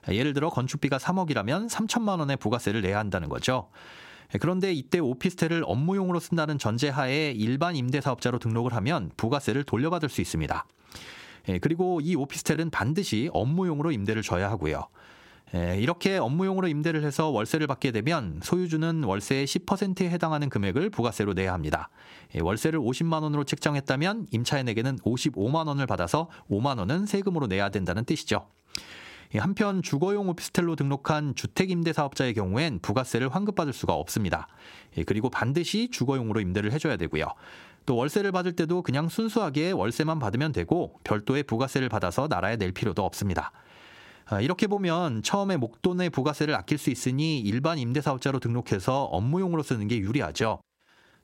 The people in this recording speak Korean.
예를 들어 건축비가 3억이라면 3천만원의 부가세를 내야 한다는 거죠. 그런데 이때 오피스텔을 업무용으로 쓴다는 전제하에 일반 임대 사업자로 등록을 하면 부가세를 돌려받을 수 있습니다. 그리고 이 오피스텔은 반드시 업무용으로 임대를 줘야 하고요. 이렇게 업무용으로 임대를 해서 월세를 받게 되면 소유주는 월세의 10%에 해당하는 금액을 부가세로 내야 합니다. 월세를 50만원으로 책정했다면 임차인에게는 55만원을 받아서 5만원은 세금으로 내야 된다는 뜻이죠. 한편 주거용 오피스텔로 등록한 주택 임대사업자의 경우엔 부가세를 환급받을 수가 없습니다. 그리고 반드시 주거용으로 임대를 해줘야 되고요. 또 월세를 받을 때도 그냥 순수하게 월세만 받으면 되고 별도의 부가세를 받아서 나라에 낼 필요도 없습니다. 이렇게 보면 처음에 목돈의 부가세를 아낄 수 있으니 일반 임대사업자로 등록해서 업무용으로 쓰는 게 유리하죠.